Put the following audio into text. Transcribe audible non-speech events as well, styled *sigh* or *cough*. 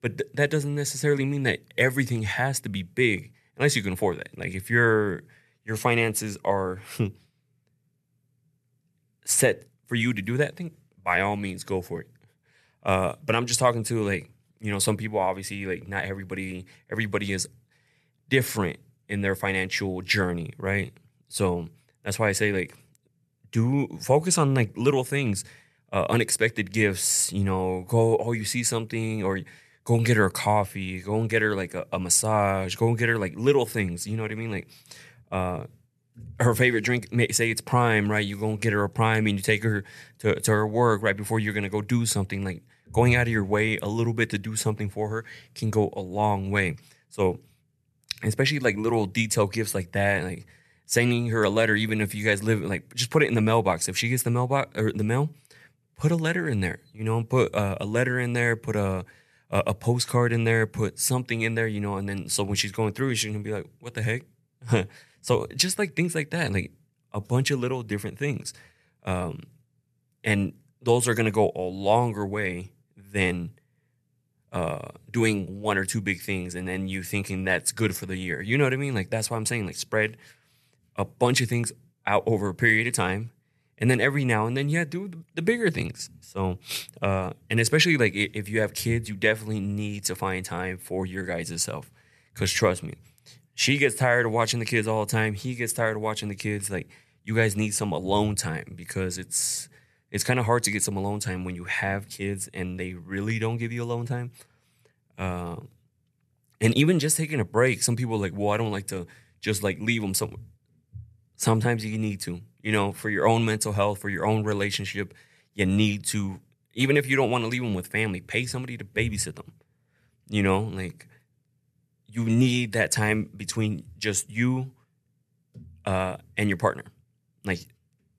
but th- that doesn't necessarily mean that everything has to be big unless you can afford that like if your your finances are *laughs* set for you to do that thing by all means go for it uh but i'm just talking to like you know some people obviously like not everybody everybody is different in their financial journey, right? So that's why I say, like, do focus on like little things, uh, unexpected gifts, you know, go, oh, you see something, or go and get her a coffee, go and get her like a, a massage, go and get her like little things, you know what I mean? Like, uh her favorite drink may say it's prime, right? You go and get her a prime and you take her to, to her work right before you're gonna go do something. Like, going out of your way a little bit to do something for her can go a long way. So, especially like little detailed gifts like that like sending her a letter even if you guys live like just put it in the mailbox if she gets the mailbox or the mail put a letter in there you know put a, a letter in there put a, a postcard in there put something in there you know and then so when she's going through she's gonna be like what the heck *laughs* so just like things like that like a bunch of little different things um and those are gonna go a longer way than uh, doing one or two big things and then you thinking that's good for the year you know what i mean like that's what i'm saying like spread a bunch of things out over a period of time and then every now and then yeah do the bigger things so uh and especially like if you have kids you definitely need to find time for your guys itself because trust me she gets tired of watching the kids all the time he gets tired of watching the kids like you guys need some alone time because it's it's kind of hard to get some alone time when you have kids and they really don't give you alone time. Uh, and even just taking a break. Some people are like, "Well, I don't like to just like leave them somewhere." Sometimes you need to, you know, for your own mental health, for your own relationship, you need to even if you don't want to leave them with family, pay somebody to babysit them. You know, like you need that time between just you uh and your partner. Like